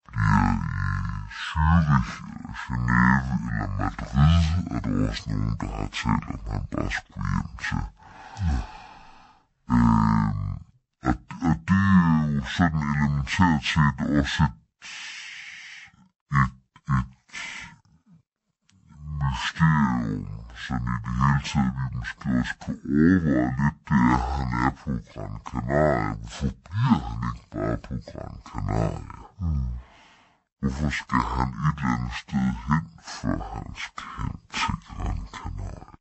bliver i Zürich Eller Genève eller Madrid Er der også nogen, der har talt, om han bare skulle hjem til ja. øhm, og, og det er jo sådan elementært set Også et et, et mysterium, sådan i det hele taget, vi måske også kan overveje lidt, det er, at han er på Gran Canaria. Hvorfor bliver han ikke bare på Gran Canaria? Mm. Hvorfor skal han et eller andet sted hen, før han skal hen til Gran Canaria?